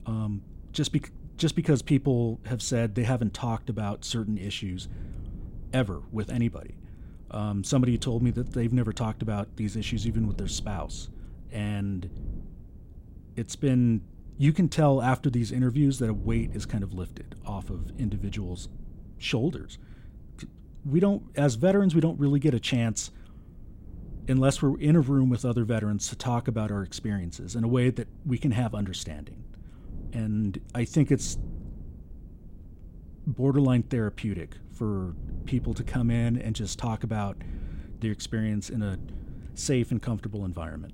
Um, just, be, just because people have said they haven't talked about certain issues ever with anybody. Um, somebody told me that they've never talked about these issues even with their spouse. And it's been, you can tell after these interviews that a weight is kind of lifted off of individuals' shoulders. We don't, as veterans, we don't really get a chance unless we're in a room with other veterans to talk about our experiences in a way that we can have understanding and i think it's borderline therapeutic for people to come in and just talk about their experience in a safe and comfortable